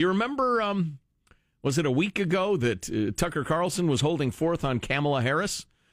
remember um was it a week ago that uh, Tucker Carlson was holding forth on Kamala Harris